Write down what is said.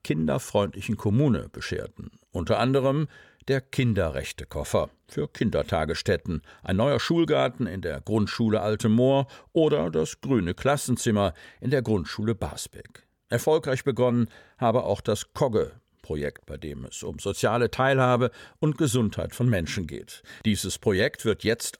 kinderfreundlichen Kommune bescherten, unter anderem der Kinderrechtekoffer, für Kindertagesstätten, ein neuer Schulgarten in der Grundschule Alte Moor oder das grüne Klassenzimmer in der Grundschule Basbeck. Erfolgreich begonnen habe auch das COGGE-Projekt, bei dem es um soziale Teilhabe und Gesundheit von Menschen geht. Dieses Projekt wird jetzt